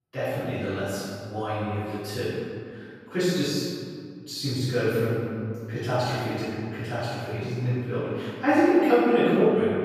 definitely the less whiny of the two chris just seems to go from catastrophe to catastrophe he doesn't seem to be able to how's he going to cope in a courtroom